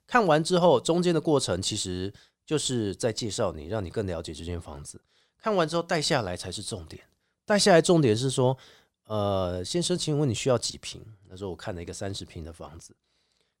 看完之后，中间的过程其实就是在介绍你，让你更了解这间房子。看完之后带下来才是重点。接下来重点是说，呃，先生，请问你需要几平？他说我看了一个三十平的房子